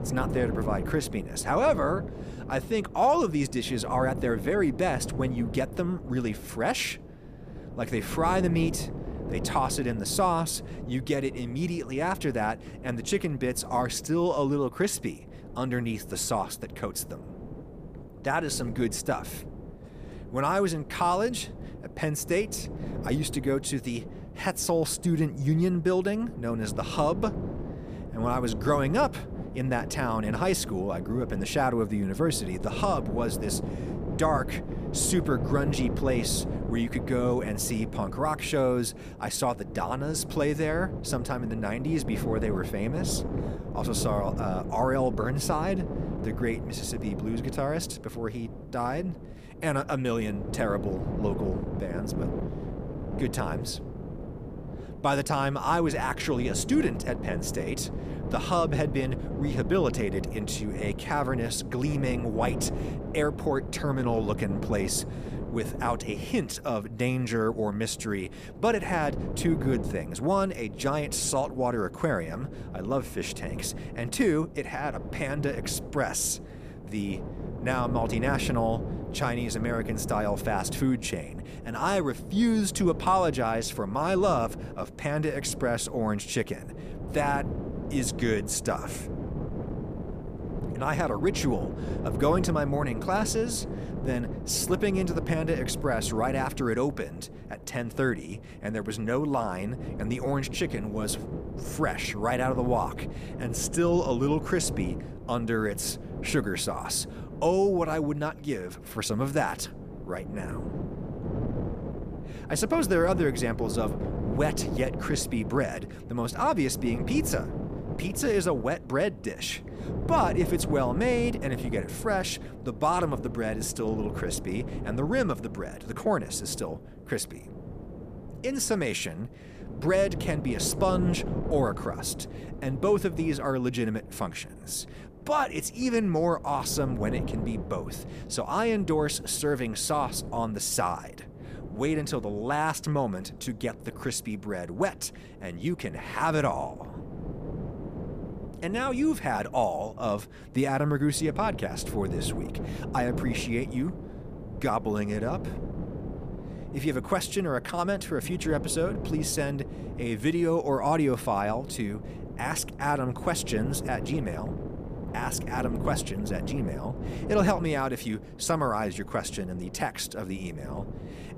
It's not there to provide crispiness. However, I think all of these dishes are at their very best when you get them really fresh. Like they fry the meat, they toss it in the sauce, you get it immediately after that, and the chicken bits are still a little crispy underneath the sauce that coats them. That is some good stuff. When I was in college, at Penn State I used to go to the Hetzel Student Union building known as the Hub and when I was growing up in that town in high school I grew up in the shadow of the university the Hub was this dark super grungy place where you could go and see punk rock shows I saw the Donna's play there sometime in the 90s before they were famous also saw uh, RL Burnside the great Mississippi blues guitarist before he died, and a million terrible local bands, but good times. By the time I was actually a student at Penn State, the hub had been rehabilitated into a cavernous, gleaming, white, airport terminal looking place without a hint of danger or mystery. But it had two good things one, a giant saltwater aquarium. I love fish tanks. And two, it had a Panda Express. The now, multinational Chinese-American style fast food chain, and I refuse to apologize for my love of Panda Express orange chicken. That is good stuff. And I had a ritual of going to my morning classes, then slipping into the Panda Express right after it opened at 10:30, and there was no line and the orange chicken was fresh, right out of the wok and still a little crispy under its sugar sauce. Oh, what I would not give for some of that right now. I suppose there are other examples of wet yet crispy bread, the most obvious being pizza. Pizza is a wet bread dish. But if it's well made and if you get it fresh, the bottom of the bread is still a little crispy and the rim of the bread, the cornice, is still crispy. In summation, bread can be a sponge or a crust, and both of these are legitimate functions. But it's even more awesome when it can be both. So I endorse serving sauce on the side. Wait until the last moment to get the crispy bread wet, and you can have it all. And now you've had all of the Adam Regussia podcast for this week. I appreciate you gobbling it up. If you have a question or a comment for a future episode, please send a video or audio file to askadamquestions at gmail ask Adam questions at gmail. It'll help me out if you summarize your question in the text of the email.